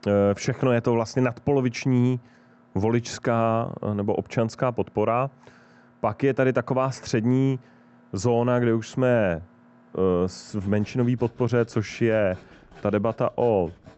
všechno je to vlastně nadpoloviční voličská nebo občanská podpora. Pak je tady taková střední zóna, kde už jsme v menšinové podpoře, což je ta debata o